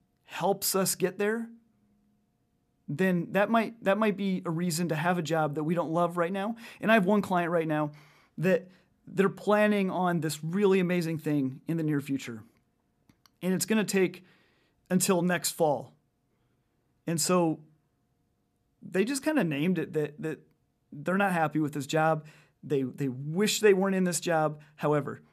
helps us get there. Then that might that might be a reason to have a job that we don't love right now. And I have one client right now that they're planning on this really amazing thing in the near future. And it's going to take until next fall. And so they just kind of named it that, that they're not happy with this job. They, they wish they weren't in this job. However,